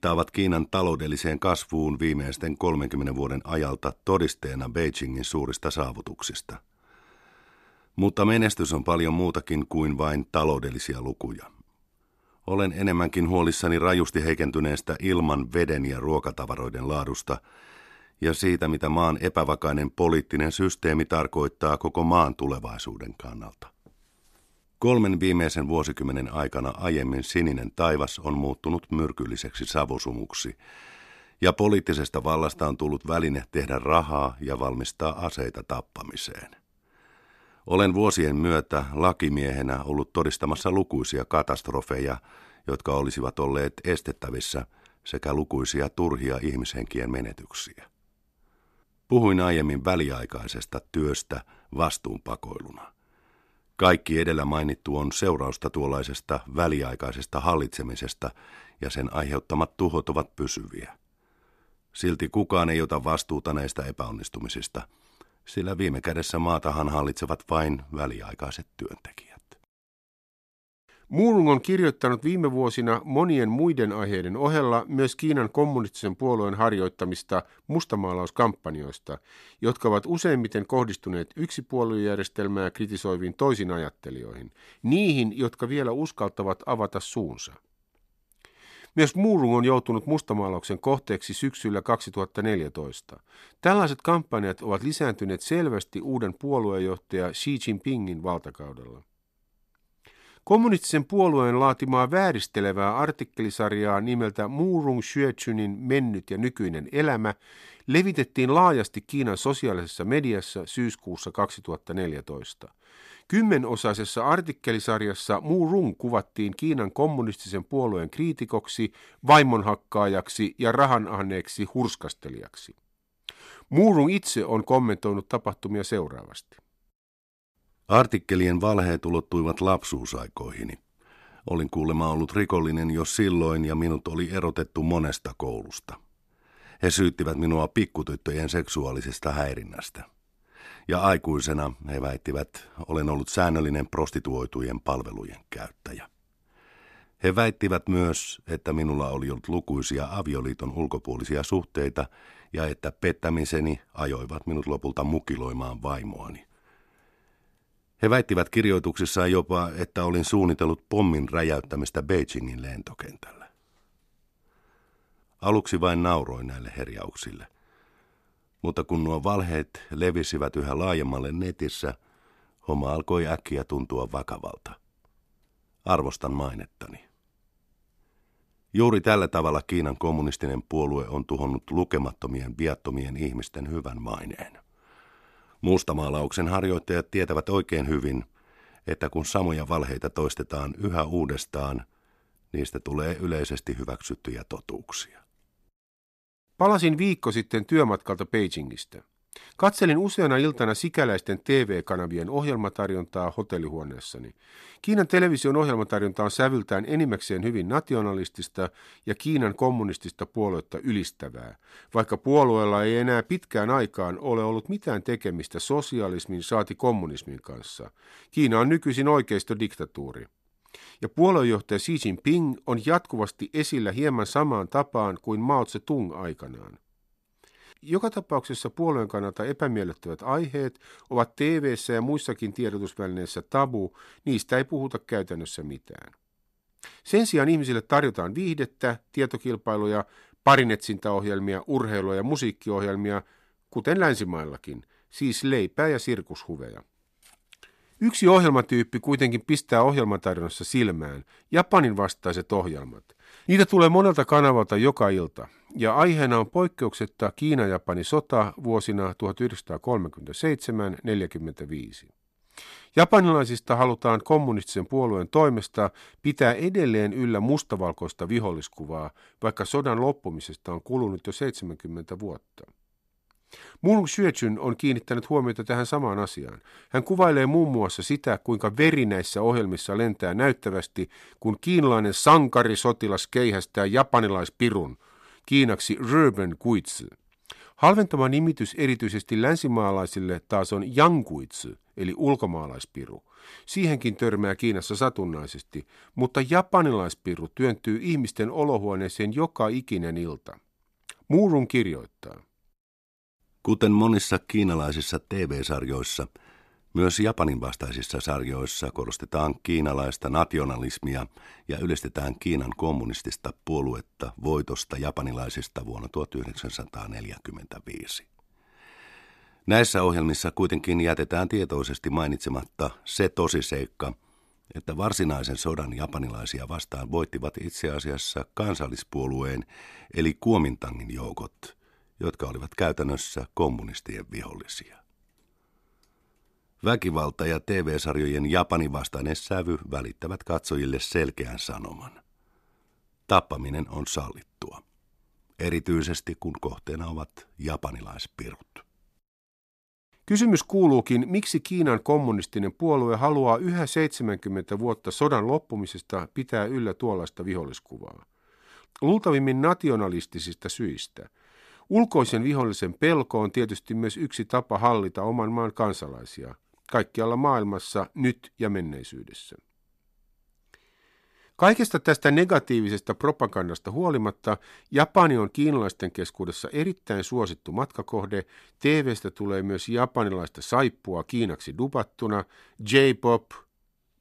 Kiinan taloudelliseen kasvuun viimeisten 30 vuoden ajalta todisteena Beijingin suurista saavutuksista. Mutta menestys on paljon muutakin kuin vain taloudellisia lukuja. Olen enemmänkin huolissani rajusti heikentyneestä ilman, veden ja ruokatavaroiden laadusta ja siitä, mitä maan epävakainen poliittinen systeemi tarkoittaa koko maan tulevaisuuden kannalta. Kolmen viimeisen vuosikymmenen aikana aiemmin sininen taivas on muuttunut myrkylliseksi savusumuksi, ja poliittisesta vallasta on tullut väline tehdä rahaa ja valmistaa aseita tappamiseen. Olen vuosien myötä lakimiehenä ollut todistamassa lukuisia katastrofeja, jotka olisivat olleet estettävissä, sekä lukuisia turhia ihmishenkien menetyksiä. Puhuin aiemmin väliaikaisesta työstä vastuunpakoiluna. Kaikki edellä mainittu on seurausta tuollaisesta väliaikaisesta hallitsemisesta ja sen aiheuttamat tuhot ovat pysyviä. Silti kukaan ei ota vastuuta näistä epäonnistumisista, sillä viime kädessä maatahan hallitsevat vain väliaikaiset työntekijät. Muurung on kirjoittanut viime vuosina monien muiden aiheiden ohella myös Kiinan kommunistisen puolueen harjoittamista mustamaalauskampanjoista, jotka ovat useimmiten kohdistuneet yksipuoluejärjestelmää kritisoiviin toisin ajattelijoihin, niihin, jotka vielä uskaltavat avata suunsa. Myös Muurung on joutunut mustamaalauksen kohteeksi syksyllä 2014. Tällaiset kampanjat ovat lisääntyneet selvästi uuden puoluejohtaja Xi Jinpingin valtakaudella. Kommunistisen puolueen laatimaa vääristelevää artikkelisarjaa nimeltä Muurung Xuechunin mennyt ja nykyinen elämä levitettiin laajasti Kiinan sosiaalisessa mediassa syyskuussa 2014. Kymmenosaisessa artikkelisarjassa Muurung kuvattiin Kiinan kommunistisen puolueen kriitikoksi, vaimonhakkaajaksi ja rahanahneeksi hurskastelijaksi. Muurung itse on kommentoinut tapahtumia seuraavasti. Artikkelien valheet ulottuivat lapsuusaikoihini. Olin kuulemma ollut rikollinen jo silloin ja minut oli erotettu monesta koulusta. He syyttivät minua pikkutyttöjen seksuaalisesta häirinnästä. Ja aikuisena he väittivät, olen ollut säännöllinen prostituoitujen palvelujen käyttäjä. He väittivät myös, että minulla oli ollut lukuisia avioliiton ulkopuolisia suhteita ja että pettämiseni ajoivat minut lopulta mukiloimaan vaimoani. He väittivät kirjoituksissaan jopa, että olin suunnitellut pommin räjäyttämistä Beijingin lentokentällä. Aluksi vain nauroin näille herjauksille. Mutta kun nuo valheet levisivät yhä laajemmalle netissä, homma alkoi äkkiä tuntua vakavalta. Arvostan mainettani. Juuri tällä tavalla Kiinan kommunistinen puolue on tuhonnut lukemattomien viattomien ihmisten hyvän maineen. Mustamaalauksen harjoittajat tietävät oikein hyvin, että kun samoja valheita toistetaan yhä uudestaan, niistä tulee yleisesti hyväksyttyjä totuuksia. Palasin viikko sitten työmatkalta Beijingistä. Katselin useana iltana sikäläisten TV-kanavien ohjelmatarjontaa hotellihuoneessani. Kiinan television ohjelmatarjonta on säviltään enimmäkseen hyvin nationalistista ja Kiinan kommunistista puoluetta ylistävää, vaikka puolueella ei enää pitkään aikaan ole ollut mitään tekemistä sosialismin saati kommunismin kanssa. Kiina on nykyisin oikeisto diktatuuri. Ja puoluejohtaja Xi Jinping on jatkuvasti esillä hieman samaan tapaan kuin Mao Tse aikanaan. Joka tapauksessa puolueen kannalta epämiellyttävät aiheet ovat tv ja muissakin tiedotusvälineissä tabu, niistä ei puhuta käytännössä mitään. Sen sijaan ihmisille tarjotaan viihdettä, tietokilpailuja, parinetsintäohjelmia, urheiluja ja musiikkiohjelmia, kuten länsimaillakin, siis leipää ja sirkushuveja. Yksi ohjelmatyyppi kuitenkin pistää ohjelmatarjonnassa silmään, Japanin vastaiset ohjelmat. Niitä tulee monelta kanavalta joka ilta, ja aiheena on poikkeuksetta Kiina-Japani sota vuosina 1937 45 Japanilaisista halutaan kommunistisen puolueen toimesta pitää edelleen yllä mustavalkoista viholliskuvaa, vaikka sodan loppumisesta on kulunut jo 70 vuotta. Muurun Syötsyn on kiinnittänyt huomiota tähän samaan asiaan. Hän kuvailee muun muassa sitä, kuinka veri näissä ohjelmissa lentää näyttävästi, kun kiinalainen sankarisotilas keihästää japanilaispirun, kiinaksi rövenkuitsu. Halventama nimitys erityisesti länsimaalaisille taas on jankuitsu, eli ulkomaalaispiru. Siihenkin törmää Kiinassa satunnaisesti, mutta japanilaispiru työntyy ihmisten olohuoneeseen joka ikinen ilta. Muurun kirjoittaa. Kuten monissa kiinalaisissa TV-sarjoissa, myös Japanin vastaisissa sarjoissa korostetaan kiinalaista nationalismia ja ylistetään Kiinan kommunistista puoluetta voitosta japanilaisista vuonna 1945. Näissä ohjelmissa kuitenkin jätetään tietoisesti mainitsematta se tosiseikka, että varsinaisen sodan japanilaisia vastaan voittivat itse asiassa kansallispuolueen eli Kuomintangin joukot. Jotka olivat käytännössä kommunistien vihollisia. Väkivalta ja TV-sarjojen Japanivastainen sävy välittävät katsojille selkeän sanoman. Tappaminen on sallittua. Erityisesti kun kohteena ovat japanilaispirut. Kysymys kuuluukin, miksi Kiinan kommunistinen puolue haluaa yhä 70 vuotta sodan loppumisesta pitää yllä tuollaista viholliskuvaa. Luultavimmin nationalistisista syistä. Ulkoisen vihollisen pelko on tietysti myös yksi tapa hallita oman maan kansalaisia kaikkialla maailmassa, nyt ja menneisyydessä. Kaikesta tästä negatiivisesta propagandasta huolimatta Japani on kiinalaisten keskuudessa erittäin suosittu matkakohde. TVstä tulee myös japanilaista saippua Kiinaksi dubattuna. J-pop